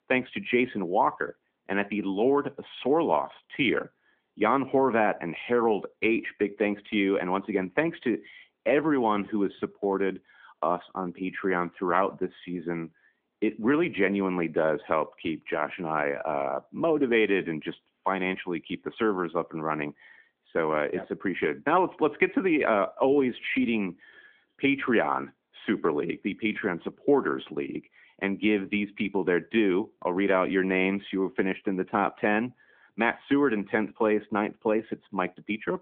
Thanks to Jason Walker and at the Lord Sorloth tier, Jan Horvat and Harold H. Big thanks to you. And once again, thanks to everyone who has supported us on Patreon throughout this season. It really genuinely does help keep Josh and I uh, motivated and just financially keep the servers up and running. So uh, it's yep. appreciated. Now let's let's get to the uh, always cheating Patreon Super League, the Patreon Supporters League, and give these people their due. I'll read out your names. You were finished in the top ten. Matt Seward in tenth place, 9th place. It's Mike DePetro,